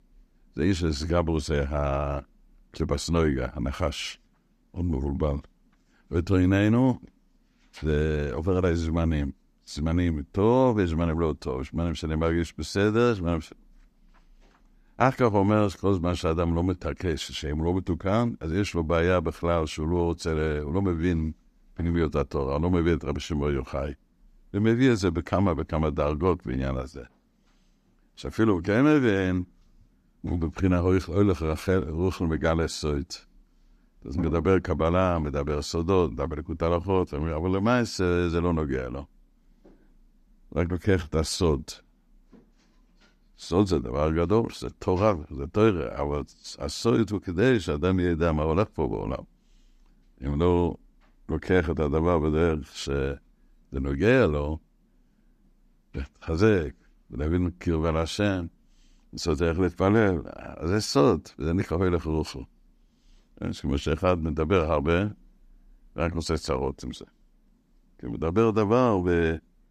זה איש הסגברו זה ה... כשבסנויגה הנחש עוד מבולבל. וטועיננו, זה עובר עליי זמנים, זמנים טוב וזמנים לא טוב, זמנים שאני מרגיש בסדר, זמנים ש... אך כך הוא אומר שכל זמן שאדם לא מתעקש, ששם לא מתוקן, אז יש לו בעיה בכלל שהוא לא רוצה, הוא לא מבין פנימיות התורה, הוא לא מבין את רבי שמעון יוחאי, ומביא את זה בכמה וכמה דרגות בעניין הזה, שאפילו הוא כן מבין. הוא מבחינה, הולך לכו רחל, רוחנו מגע לאסויית. אז מדבר קבלה, מדבר סודות, מדבר נקודת הלכות, אבל למעשה זה לא נוגע לו. רק לוקח את הסוד. סוד זה דבר גדול, זה תורה, זה תורה, אבל אסויית הוא כדי שאדם ידע מה הולך פה בעולם. אם לא לוקח את הדבר בדרך שזה נוגע לו, לחזק, להבין קרבה לשם, נסות איך להתפלל, זה סוד, ואני חווה לחירושו. יש כמו שאחד מדבר הרבה, ורק נושא צרות עם זה. כי הוא מדבר דבר,